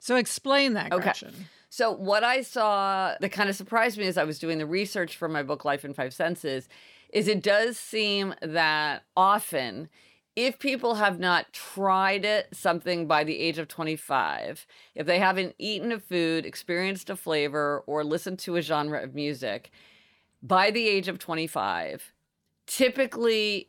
So explain that question. So, what I saw that kind of surprised me as I was doing the research for my book, Life in Five Senses, is it does seem that often, if people have not tried it, something by the age of 25, if they haven't eaten a food, experienced a flavor, or listened to a genre of music by the age of 25, typically